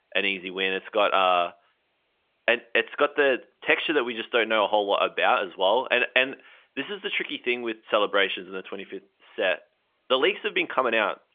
an easy win it's got uh and it's got the texture that we just don't know a whole lot about as well and and this is the tricky thing with celebrations in the 25th set the leaks have been coming out